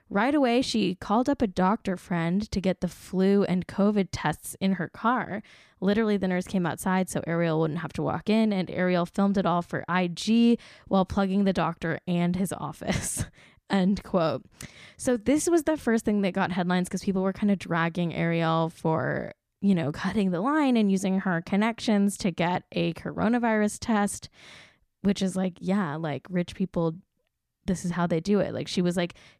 right away she called up a doctor friend to get the flu and covid tests in her car literally the nurse came outside so ariel wouldn't have to walk in and ariel filmed it all for ig while plugging the doctor and his office End quote. So this was the first thing that got headlines because people were kind of dragging Ariel for, you know, cutting the line and using her connections to get a coronavirus test, which is like, yeah, like rich people, this is how they do it. Like she was like,